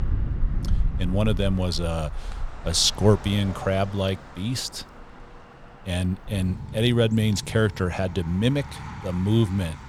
and one of them was a. A scorpion crab-like beast, and and Eddie Redmayne's character had to mimic the movement